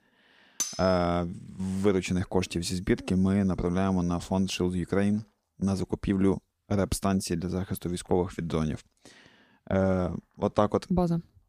коштів зі збірки ми направляємо на фонд Шилд Україн на закупівлю репстанції для захисту військових зонів. Е, от, от. База.